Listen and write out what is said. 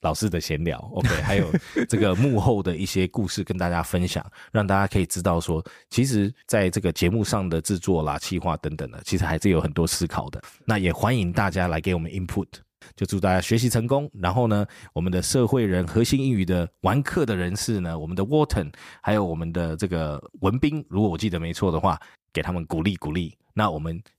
老师的闲聊。OK，还有这个幕后的一些故事跟大家分享，让大家可以知道说，其实在这个节目上的制作啦、企划等等的，其实还是有很多思考的。那也欢迎大家来给我们 input。就祝大家学习成功。然后呢，我们的社会人核心英语的玩课的人士呢，我们的 w a t t o n 还有我们的这个文斌，如果我记得没错的话，给他们鼓励鼓励。那我们